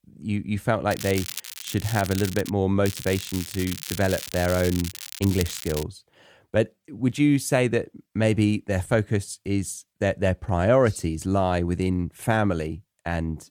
you, you felt like they should have a little bit more motivation to develop their own English skills. But would you say that maybe their focus is that their priorities lie within family and